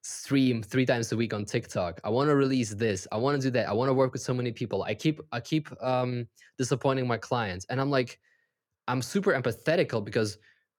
stream three times a week on tiktok i want to release this i want to do that i want to work with so many people i keep i keep um disappointing my clients and i'm like i'm super empathetical because